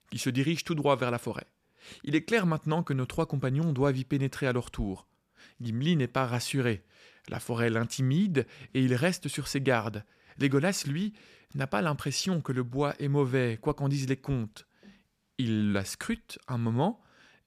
qui se dirigent tout droit vers la forêt. Il est clair maintenant que nos trois compagnons doivent y pénétrer à leur tour. Gimli n'est pas rassuré. La forêt l'intimide et il reste sur ses gardes. Legolas, lui, n'a pas l'impression que le bois est mauvais, quoi qu'en disent les contes. Il la scrute un moment.